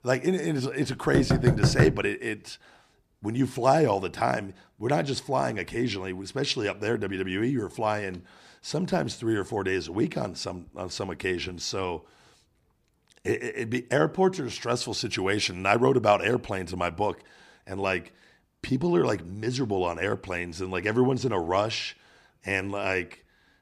like it, it is, it's a crazy thing to say, but it's it, when you fly all the time. We're not just flying occasionally. Especially up there, WWE, you're flying sometimes three or four days a week on some on some occasions. So it it'd be airports are a stressful situation. And I wrote about airplanes in my book and like people are like miserable on airplanes and like everyone's in a rush and like